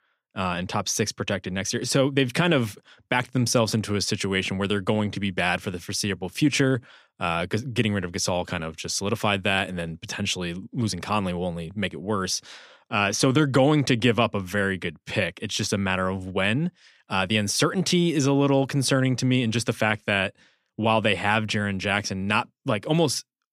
and top six protected next year. So they've kind of backed themselves into a situation where they're going to be bad for the foreseeable future. Uh, getting rid of Gasol kind of just solidified that, and then potentially losing Conley will only make it worse. Uh, so they're going to give up a very good pick. It's just a matter of when. Uh, the uncertainty is a little concerning to me. And just the fact that while they have Jaron Jackson not like almost